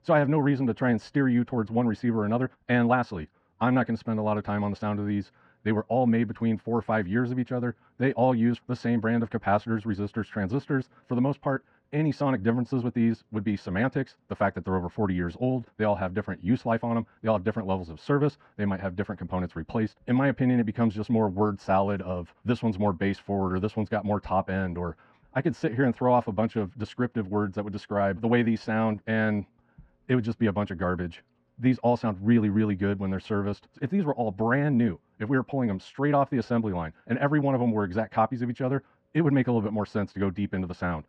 so I have no reason to try and steer you towards one receiver or another. And lastly, I'm not gonna spend a lot of time on the sound of these. They were all made between four or five years of each other. They all use the same brand of capacitors, resistors, transistors. For the most part, any sonic differences with these would be semantics the fact that they're over 40 years old they all have different use life on them they all have different levels of service they might have different components replaced in my opinion it becomes just more word salad of this one's more base forward or this one's got more top end or i could sit here and throw off a bunch of descriptive words that would describe the way these sound and it would just be a bunch of garbage these all sound really, really good when they're serviced. If these were all brand new, if we were pulling them straight off the assembly line and every one of them were exact copies of each other, it would make a little bit more sense to go deep into the sound.